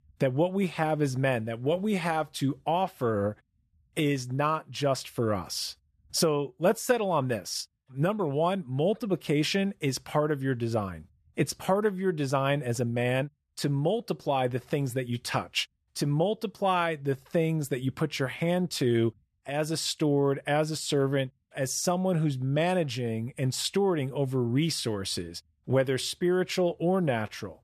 that what we have as men, that what we have to offer is not just for us. So, let's settle on this. Number one, multiplication is part of your design, it's part of your design as a man to multiply the things that you touch. To multiply the things that you put your hand to, as a steward, as a servant, as someone who's managing and stewarding over resources, whether spiritual or natural,